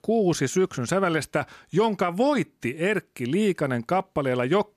syksyn sävällestä, jonka voitti Erkki Liikanen kappaleella